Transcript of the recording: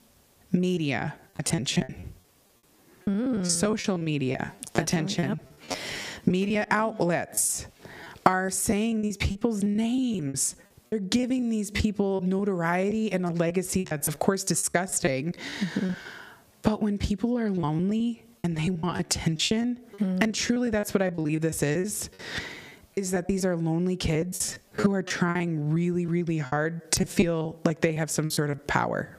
Media attention, mm. social media Definitely attention. Yep. Media okay. outlets are saying these people's names. They're giving these people notoriety and a legacy that's, of course, disgusting. Mm-hmm. But when people are lonely and they want attention, mm-hmm. and truly that's what I believe this is, is that these are lonely kids who are trying really, really hard to feel like they have some sort of power.